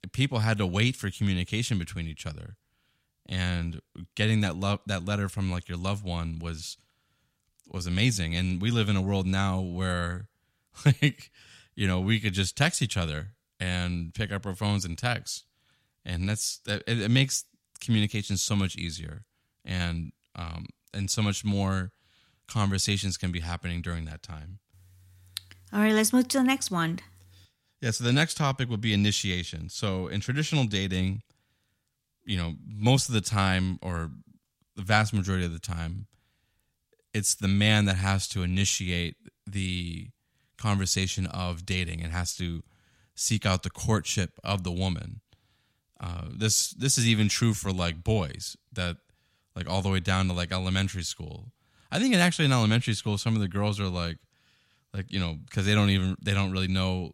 people had to wait for communication between each other. And getting that love that letter from like your loved one was was amazing. And we live in a world now where like, you know, we could just text each other and pick up our phones and text. And that's that it makes communication so much easier. And um and so much more conversations can be happening during that time. All right, let's move to the next one. Yeah, so the next topic would be initiation. So in traditional dating, you know, most of the time, or the vast majority of the time, it's the man that has to initiate the conversation of dating and has to seek out the courtship of the woman. Uh, this this is even true for like boys. That like all the way down to like elementary school. I think in, actually in elementary school, some of the girls are like like you know cuz they don't even they don't really know